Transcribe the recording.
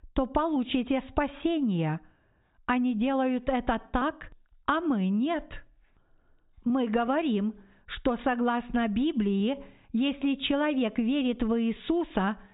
то получите спасение. Они делают это так, а мы нет. Мы говорим, что согласно Библии, если человек верит в Иисуса,